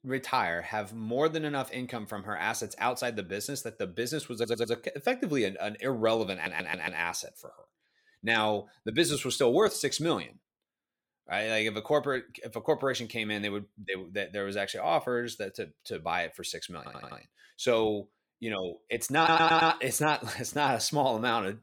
retire, have more than enough income from her assets outside the business. That the business was effectively an, an irrelevant asset for her. Now the business was still worth six million, right? Like if a corporate if a corporation came in, they would that they, they, there was actually offers that to, to buy it for six million. So you know it's not it's not it's not a small amount of